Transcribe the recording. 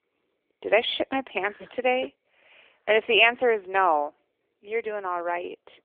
Did I shit my pants today? and if the answer is no, you're doing all right.